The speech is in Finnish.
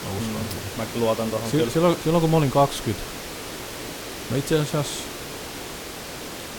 Mä uskon siihen. Mm, mäkin luotan tohon S- silloin, kun mä olin 20, mä itse asiassa